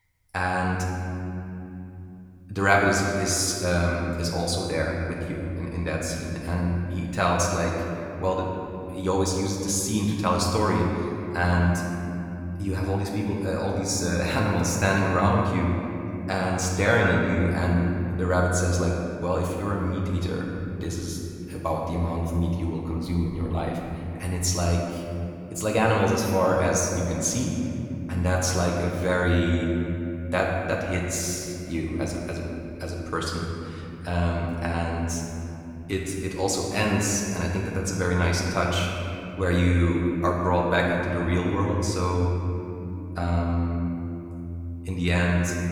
and the rabbit is is, um, is also there with you in, in that scene and he tells like well the, he always uses the scene to tell a story and you have all these people uh, all these uh, animals standing around you and staring at you and the rabbit says like well if you're a meat eater this is about the amount of meat you will consume in your life and it's like it's like animals as far as you can see and that's like a very that that hits you as a as a as a person um, and it it also ends and i think that that's a very nice touch where you are brought back into the real world so um in the end